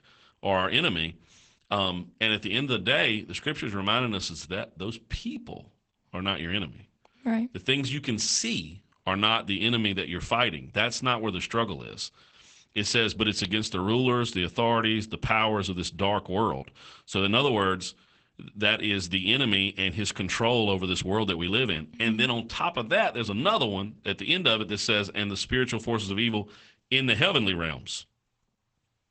are our enemy. Um, and at the end of the day, the Scriptures reminding us is that those people are not your enemy. Right. The things you can see are not the enemy that you're fighting. That's not where the struggle is. It says, but it's against the rulers, the authorities, the powers of this dark world. So, in other words, that is the enemy and his control over this world that we live in. And then, on top of that, there's another one at the end of it that says, and the spiritual forces of evil in the heavenly realms.